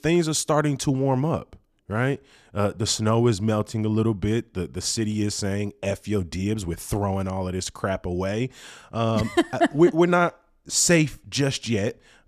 things are starting to warm up, right? Uh, the snow is melting a little bit. The the city is saying "f Yo dibs." We're throwing all of this crap away. Um, uh, we, we're not safe just yet,